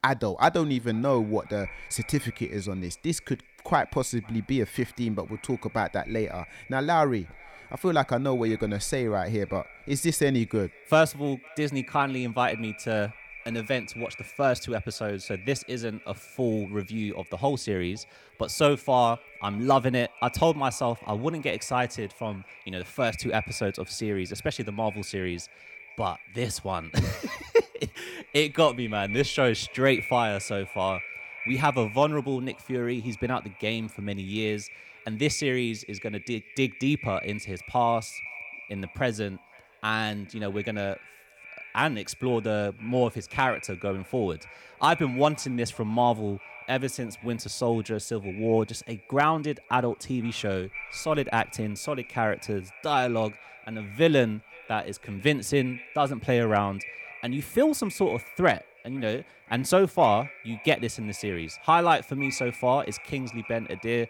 adult. I don't even know what the certificate is on this. This could quite possibly be a fifteen, but we'll talk about that later. Now Lowry, I feel like I know what you're gonna say right here, but is this any good? First of all, Disney kindly invited me to an event to watch the first two episodes so this isn't a full review of the whole series but so far i'm loving it i told myself i wouldn't get excited from you know the first two episodes of series especially the marvel series but this one it got me man this show is straight fire so far we have a vulnerable nick fury he's been out the game for many years and this series is going to dig deeper into his past in the present and you know we're going to and explore the more of his character going forward. I've been wanting this from Marvel ever since Winter Soldier, Civil War, just a grounded adult TV show, solid acting, solid characters, dialogue and a villain that is convincing, doesn't play around and you feel some sort of threat. And you know, and so far, you get this in the series. Highlight for me so far is Kingsley Bent Adir.